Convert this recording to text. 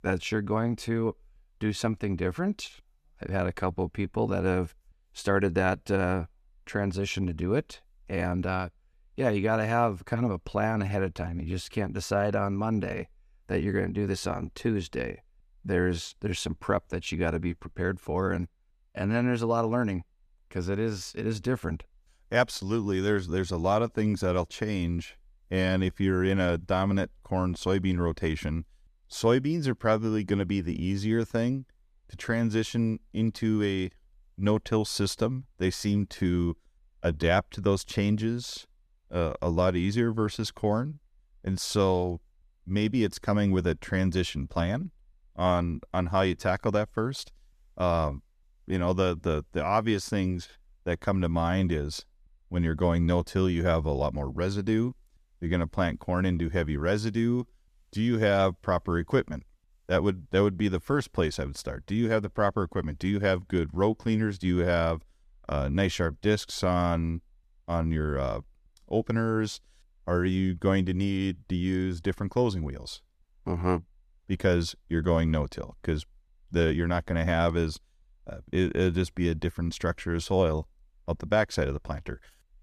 That you're going to do something different. I've had a couple of people that have started that. Uh, transition to do it and uh, yeah you got to have kind of a plan ahead of time you just can't decide on monday that you're going to do this on tuesday there's there's some prep that you got to be prepared for and and then there's a lot of learning because it is it is different absolutely there's there's a lot of things that'll change and if you're in a dominant corn soybean rotation soybeans are probably going to be the easier thing to transition into a no till system, they seem to adapt to those changes uh, a lot easier versus corn. And so maybe it's coming with a transition plan on, on how you tackle that first. Uh, you know, the, the, the obvious things that come to mind is when you're going no till, you have a lot more residue. You're going to plant corn into heavy residue. Do you have proper equipment? That would that would be the first place I would start. Do you have the proper equipment? Do you have good row cleaners? Do you have uh, nice sharp discs on on your uh, openers? Are you going to need to use different closing wheels? Mm-hmm. Because you're going no till. Because the you're not going to have is uh, it, it'll just be a different structure of soil out the backside of the planter.